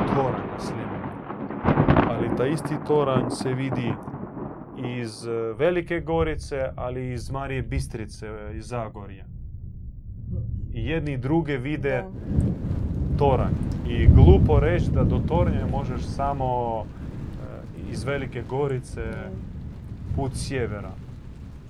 toranj na sljemenu ali ta isti toranj se vidi iz velike gorice ali iz marije bistrice iz zagorja i jedni druge vide da. toranj i glupo reći da do tornja možeš samo uh, iz velike gorice mm. put sjevera